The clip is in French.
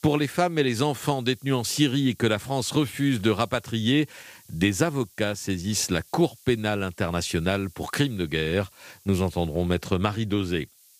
Pour les femmes et les enfants détenus en Syrie et que la France refuse de rapatrier, des avocats saisissent la Cour pénale internationale pour crimes de guerre. Nous entendrons maître Marie-Dosé.